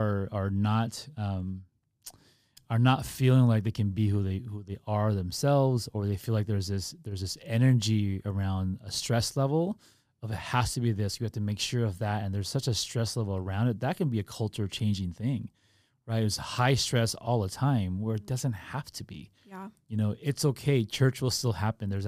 are not um are not feeling like they can be who they who they are themselves or they feel like there's this there's this energy around a stress level of it has to be this you have to make sure of that and there's such a stress level around it that can be a culture changing thing Right, it's high stress all the time. Where it doesn't have to be. Yeah, you know it's okay. Church will still happen. There's